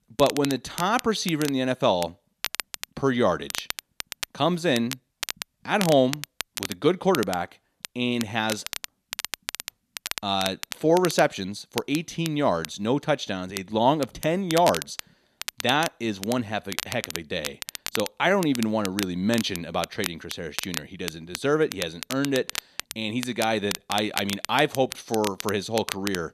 But when the top receiver in the NFL per yardage comes in at home with a good quarterback and has uh, four receptions for 18 yards, no touchdowns, a long of 10 yards. That is one heck of a day. So I don't even want to really mention about trading Chris Harris Jr. He doesn't deserve it. He hasn't earned it, and he's a guy that I—I I mean, I've hoped for for his whole career